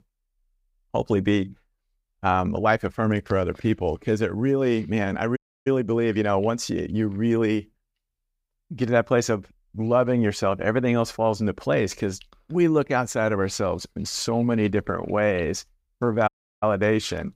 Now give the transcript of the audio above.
hopefully be a um, life affirming for other people. Because it really, man, I really believe, you know, once you, you really get to that place of loving yourself, everything else falls into place. Because we look outside of ourselves in so many different ways for validation.